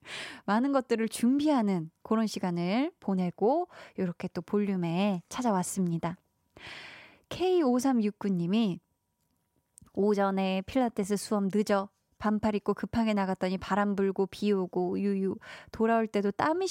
많은 것들을 준비하는 그런 시간을 보내고 이렇게 또 볼륨에 찾아왔습니다. K5369님이 오전에 필라테스 수업 늦어. 반팔 입고 급하게 나갔더니 바람 불고 비 오고, 유유. 돌아올 때도 땀이